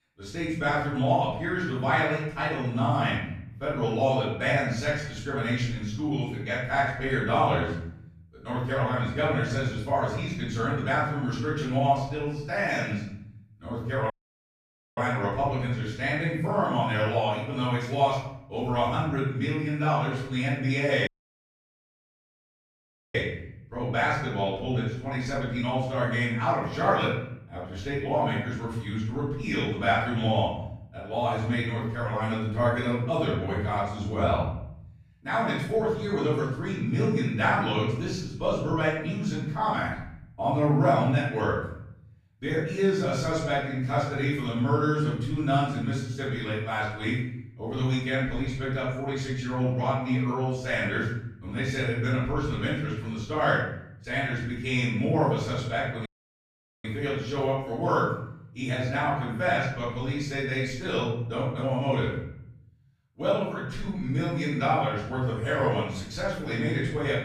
the state's bathroom law appears to violate Title IX, the federal law that bans sex discrimination in schools that get taxpayer dollars. But North Carolina's governor says, as far as he's concerned, the bathroom restriction law still stands. North Carolina Republicans are standing firm on their law, even though it's lost. Over a hundred million dollars from the NBA. Pro basketball pulled its twenty seventeen All-Star game out of Charlotte after state lawmakers refused to repeal the bathroom law. That law has made North Carolina the target of other boycotts as well. Now in its fourth year with over three million downloads, this is Buzz Burbank News and Comment on the Realm Network. There is a suspect in custody for the murders of two nuns in Mississippi late last week. Over the weekend, police picked up 46 year old Rodney Earl Sanders, whom they said had been a person of interest from the start. Sanders became more of a suspect when he failed to show up for work. He has now confessed, but police say they still don't know a motive. Well over $2 million worth of heroin successfully made its way